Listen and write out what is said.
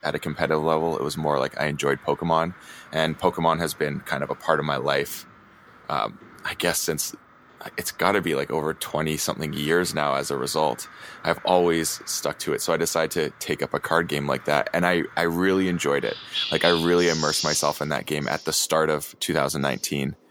at a competitive level. It was more like I enjoyed Pokemon. And Pokemon has been kind of a part of my life, um, I guess, since it's got to be like over 20 something years now as a result i've always stuck to it so i decided to take up a card game like that and i I really enjoyed it like i really immersed myself in that game at the start of 2019